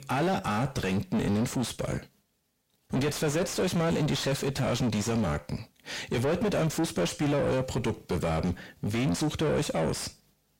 aller Art drängten in den Fußball. Und jetzt versetzt euch mal in die Chefetagen dieser Marken. Ihr wollt mit einem Fußballspieler euer Produkt bewerben. Wen sucht er euch aus?